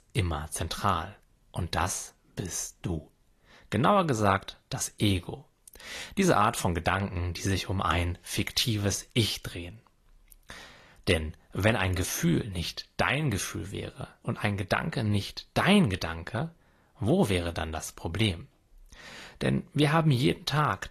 immer zentral. Und das bist du. Genauer gesagt, das Ego. Diese Art von Gedanken, die sich um ein fiktives Ich drehen. Denn wenn ein Gefühl nicht dein Gefühl wäre und ein Gedanke nicht dein Gedanke, wo wäre dann das Problem? Denn wir haben jeden Tag